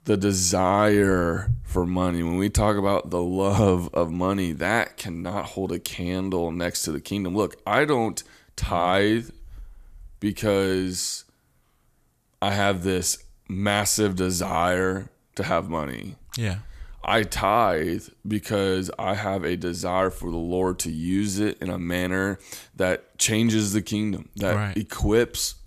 the desire for money, when we talk about the love of money, that cannot hold a candle next to the kingdom. Look, I don't tithe because I have this massive desire to have money. Yeah. I tithe because I have a desire for the Lord to use it in a manner that changes the kingdom, that right. equips